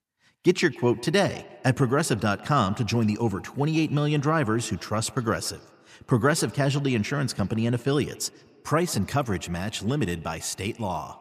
Get your quote today at progressive.com to join the over 28 million drivers who trust Progressive. Progressive Casualty Insurance Company and Affiliates. Price and coverage match limited by state law.